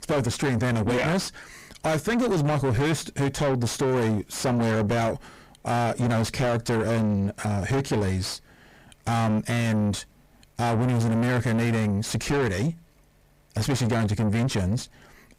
both a strength and a weakness. Yeah. I think it was Michael Hurst who told the story somewhere about. Uh, you know, his character in uh, Hercules, um, and uh, when he was in America needing security, especially going to conventions,